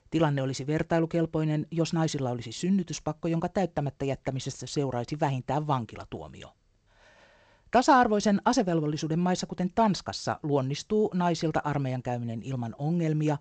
Tilanne olisi vertailukelpoinen, jos naisilla olisi synnytyspakko, jonka täyttämättä jättämisestä seuraisi vähintään vankilatuomio. Tasa-arvoisen asevelvollisuuden maissa kuten Tanskassa luonnistuu naisilta armeijan käyminen ilman ongelmia